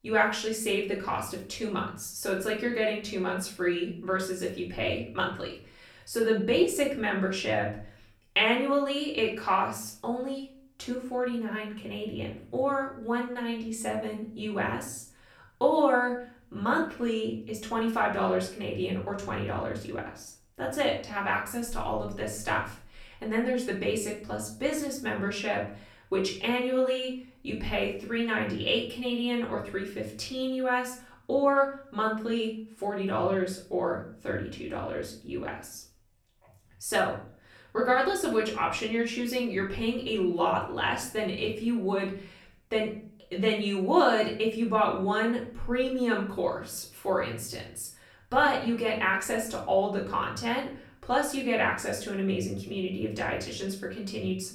you actually save the cost of 2 months. So, it's like you're getting 2 months free versus if you pay monthly. So, the basic membership annually it costs only 249 Canadian or 197 US or monthly is $25 Canadian or $20 US. That's it to have access to all of this stuff. And then there's the basic plus business membership which annually you pay 398 Canadian or 315 US or monthly $40 or $32 US. So, Regardless of which option you're choosing, you're paying a lot less than if you would than than you would if you bought one premium course, for instance. But you get access to all the content plus you get access to an amazing community of dietitians for continued